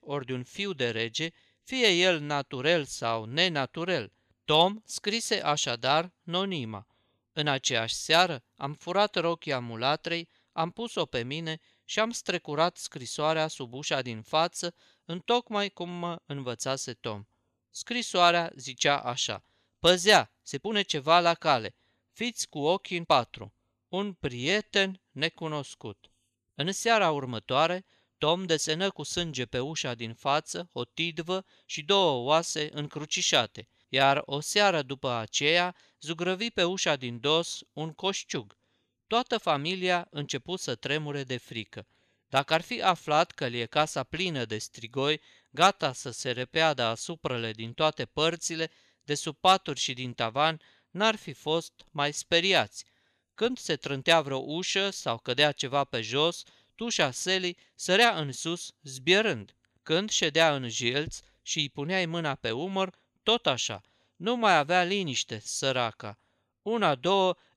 ori de un fiu de rege, fie el natural sau nenatural, Tom scrise așadar nonima în aceeași seară am furat rochia mulatrei, am pus-o pe mine și am strecurat scrisoarea sub ușa din față, în tocmai cum mă învățase Tom. Scrisoarea zicea așa, Păzea, se pune ceva la cale, fiți cu ochii în patru, un prieten necunoscut. În seara următoare, Tom desenă cu sânge pe ușa din față o tidvă și două oase încrucișate, iar o seară după aceea zugrăvi pe ușa din dos un coșciug. Toată familia începu să tremure de frică. Dacă ar fi aflat că li-e casa plină de strigoi, gata să se repeadă asuprăle din toate părțile, de sub paturi și din tavan, n-ar fi fost mai speriați. Când se trântea vreo ușă sau cădea ceva pe jos, tușa Seli sărea în sus zbierând. Când ședea în jilț și îi puneai mâna pe umăr, tot așa, nu mai avea liniște, săraca. Una, două,